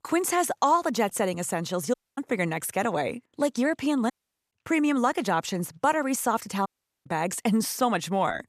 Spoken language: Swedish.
Quince has all the jet-setting essentials you'll want for your next getaway, like European linen, premium luggage options, buttery soft Italian leather bags, and so much more.